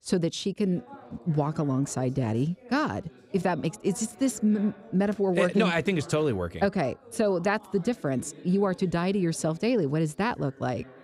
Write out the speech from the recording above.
so that she can walk alongside daddy. God if that makes it's just this m- metaphor working no i think it's totally working okay so that's the difference you are to die to yourself daily what does that look like